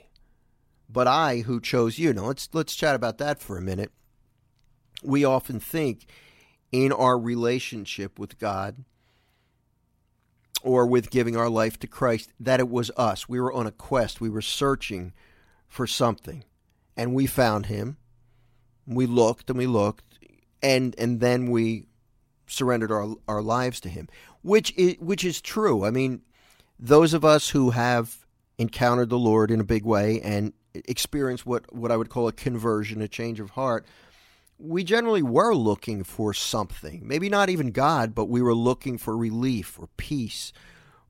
But I who chose you. Now let's let's chat about that for a minute. We often think in our relationship with God or with giving our life to Christ that it was us. We were on a quest. We were searching for something. And we found him. We looked and we looked and and then we surrendered our our lives to him. Which is which is true. I mean, those of us who have encountered the Lord in a big way and experience what what i would call a conversion a change of heart we generally were looking for something maybe not even god but we were looking for relief or peace